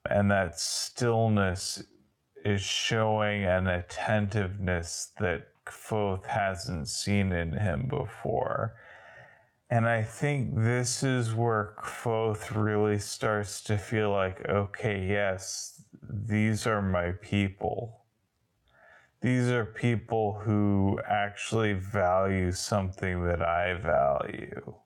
And that stillness is showing an attentiveness that Kvoth hasn't seen in him before. And I think this is where Kvoth really starts to feel like, okay, yes, these are my people. These are people who actually value something that I value.